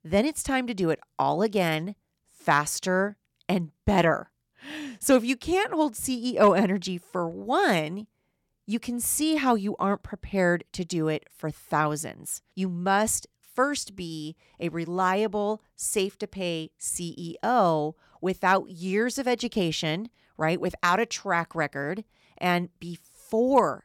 then it's time to do it all again, faster and better. So if you can't hold CEO energy for 1, you can see how you aren't prepared to do it for thousands. You must first be a reliable, safe to pay CEO without years of education, right? Without a track record and before